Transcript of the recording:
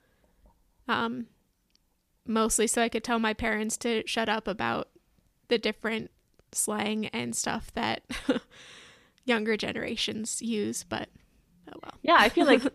um, mostly so i could tell my parents to shut up about the different slang and stuff that younger generations use but Oh, well. yeah i feel like